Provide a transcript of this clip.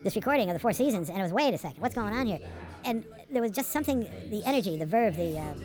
this recording of the Four Seasons, and it was, wait a second, what's going on here? And there was just something—the energy, the verve, the uh,